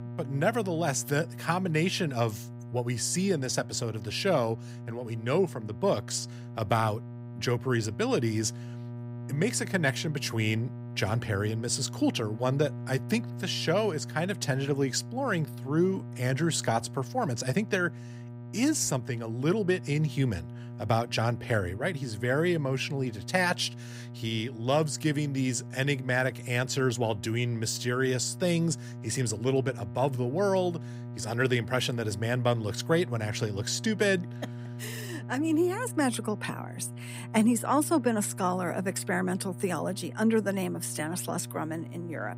But nevertheless, the combination of what we see in this episode of the show and what we know from the books about Joe Perry's abilities it makes a connection between. John Perry and Mrs. Coulter, one that I think the show is kind of tentatively exploring through Andrew Scott's performance. I think there is something a little bit inhuman about John Perry, right? He's very emotionally detached. He loves giving these enigmatic answers while doing mysterious things, he seems a little bit above the world. He's under the impression that his man bun looks great when actually it looks stupid. I mean, he has magical powers. And he's also been a scholar of experimental theology under the name of Stanislaus Grumman in